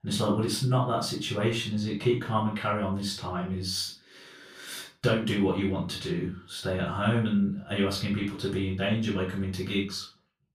And it's like, well it's not that situation, is it? Keep calm and carry on this time is don't do what you want to do. Stay at home and are you asking people to be in danger by coming to gigs?